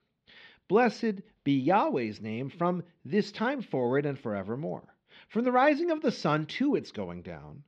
Blessed be Yahweh's name from this time forward and forevermore. From the rising of the sun to its going down,